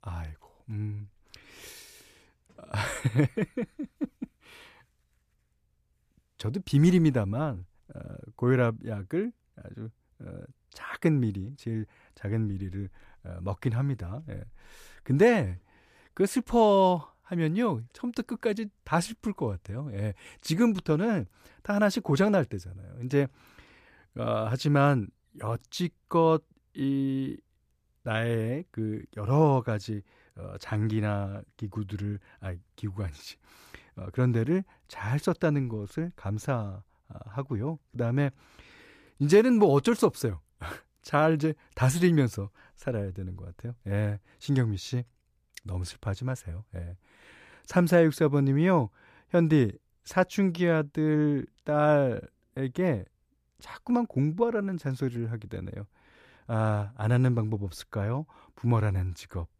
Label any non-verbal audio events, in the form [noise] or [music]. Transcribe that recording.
아이고. 음. [laughs] 저도 비밀입니다만 고혈압약을 아주 작은 미리, 제일 작은 미리를. 먹긴 합니다. 예. 근데, 그 슬퍼하면요. 처음부터 끝까지 다 슬플 것 같아요. 예. 지금부터는 다 하나씩 고장날 때잖아요. 이제, 어, 하지만, 여지껏, 이, 나의 그 여러 가지, 어, 장기나 기구들을, 아 아니, 기구가 아니지. 어, 그런 데를 잘 썼다는 것을 감사, 하고요. 그 다음에, 이제는 뭐 어쩔 수 없어요. [laughs] 잘이 다스리면서 살아야 되는 것 같아요. 예. 신경미 씨, 너무 슬퍼하지 마세요. 예. 3, 4, 6, 4번 님이요. 현디, 사춘기 아들, 딸에게 자꾸만 공부하라는 잔소리를 하게 되네요. 아, 안 하는 방법 없을까요? 부모라는 직업.